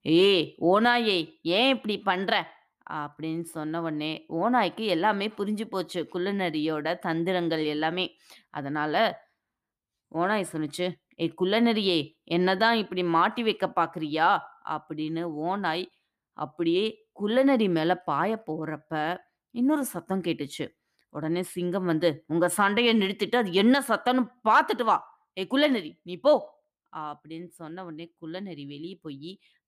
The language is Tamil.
ஏய் ஓனாயே ஏன் இப்படி பண்ற அப்படின்னு சொன்ன உடனே ஓனாய்க்கு எல்லாமே புரிஞ்சு போச்சு குள்ளநறியோட எல்லாமே அதனால ஓனாய் சொன்னச்சு ஏ குள்ளநறியே என்னதான் இப்படி மாட்டி வைக்க பாக்குறியா அப்படின்னு ஓனாய் அப்படியே குள்ளநெறி மேல பாய போறப்ப இன்னொரு சத்தம் கேட்டுச்சு உடனே சிங்கம் வந்து உங்க சண்டையை நிறுத்திட்டு அது என்ன சத்தம்னு பாத்துட்டு வா ஏ குள்ளநறி நீ போ அப்படின்னு சொன்ன உடனே குள்ளநெறி வெளியே போய்